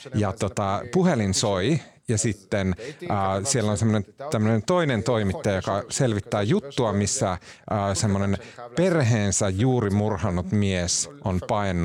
Ja tota, puhelin soi. Ja sitten ää, siellä on semmoinen toinen toimittaja, joka selvittää juttua, missä semmoinen perheensä juuri murhannut mies on